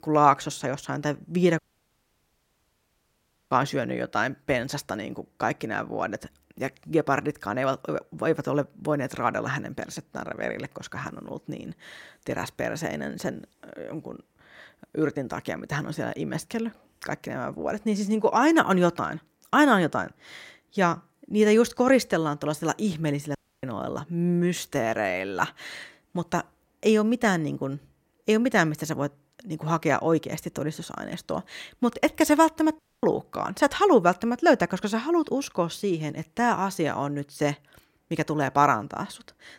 jossain tai viidakosta joka on syönyt jotain pensasta niin kuin kaikki nämä vuodet ja geparditkaan eivät, eivät, ole voineet raadella hänen persettään reverille, koska hän on ollut niin teräsperseinen sen jonkun yrtin takia, mitä hän on siellä imestellyt kaikki nämä vuodet. Niin siis niin kuin aina on jotain. Aina on jotain. Ja niitä just koristellaan tuollaisilla ihmeellisillä tarinoilla, mysteereillä. Mutta ei ole mitään, niin kuin, ei ole mitään mistä sä voit Niinku hakea oikeasti todistusaineistoa. Mutta etkä se välttämättä haluukaan. Sä et halua välttämättä löytää, koska sä haluat uskoa siihen, että tämä asia on nyt se, mikä tulee parantaa sut.